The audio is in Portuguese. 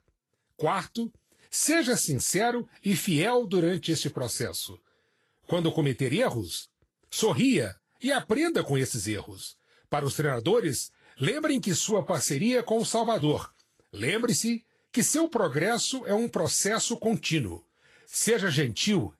Quarto, Seja sincero e fiel durante este processo. Quando cometer erros, sorria e aprenda com esses erros. Para os treinadores, lembrem que sua parceria com o Salvador. Lembre-se que seu progresso é um processo contínuo. Seja gentil,